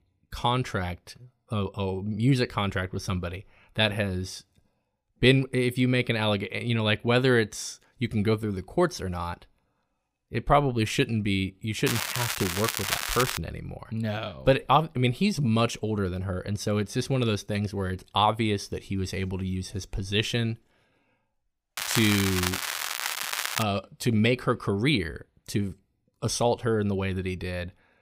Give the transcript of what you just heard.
contract, a, a music contract with somebody that has been. If you make an allegation, you know, like whether it's you can go through the courts or not. It probably shouldn't be, you shouldn't have to work with that person anymore. No. But it, I mean, he's much older than her. And so it's just one of those things where it's obvious that he was able to use his position to uh, to make her career, to assault her in the way that he did.